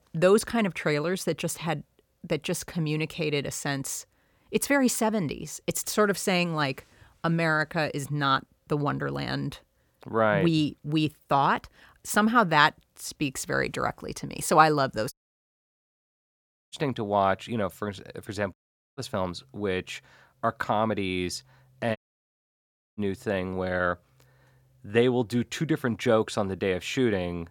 those kind of trailers that just had that just communicated a sense it's very 70s. It's sort of saying like America is not the wonderland. Right. We we thought somehow that speaks very directly to me. So I love those interesting to watch, you know, for for example, father's films which are comedies and new thing where they will do two different jokes on the day of shooting,